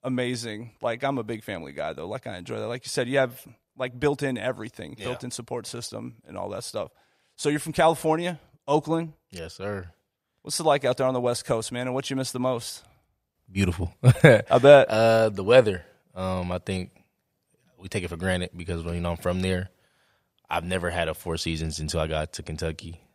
amazing. like I'm a big family guy, though, like I enjoy that. like you said, you have like built in everything, yeah. built-in support system and all that stuff. So you're from California, Oakland? Yes, sir. What's it like out there on the west Coast, man, and what you miss the most? Beautiful, I bet. Uh, the weather. Um, I think we take it for granted because when well, you know I'm from there. I've never had a four seasons until I got to Kentucky.